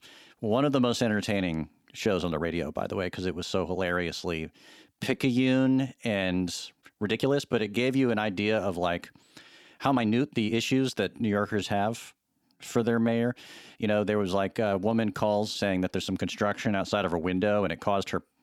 One of the most entertaining shows on the radio, by the way, because it was so hilariously picayune and ridiculous. But it gave you an idea of like how minute the issues that New Yorkers have for their mayor. You know, there was like a woman calls saying that there's some construction outside of her window, and it caused her